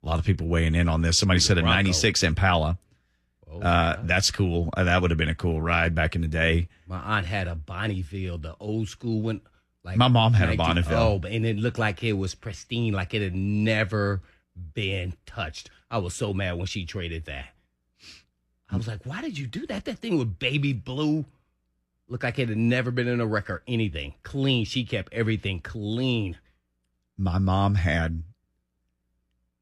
a lot of people weighing in on this. Somebody it said a '96 Impala. Oh, uh, that's cool. Uh, that would have been a cool ride back in the day. My aunt had a Bonnieville, the old school one. Like my mom had 19- a Bonnieville. Oh, and it looked like it was pristine, like it had never been touched i was so mad when she traded that i was like why did you do that that thing with baby blue look like it had never been in a wreck or anything clean she kept everything clean my mom had